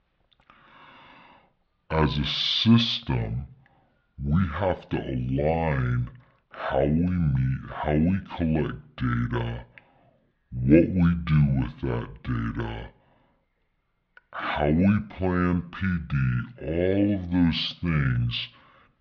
As a system, we have to align how we meet, how we collect data, what we do with that data. How we plan PD, all of those things